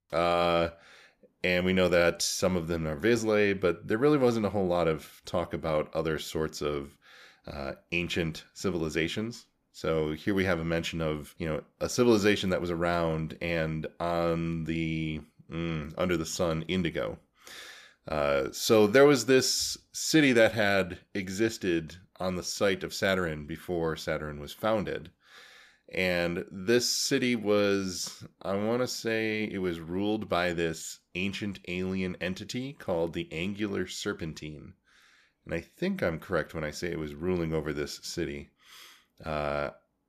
uh, and we know that some of them are Vislay, but there really wasn't a whole lot of talk about other sorts of... Uh, ancient civilizations. So here we have a mention of, you know, a civilization that was around and on the mm, under the sun indigo. Uh, so there was this city that had existed on the site of Saturn before Saturn was founded. And this city was, I want to say, it was ruled by this ancient alien entity called the Angular Serpentine and i think i'm correct when i say it was ruling over this city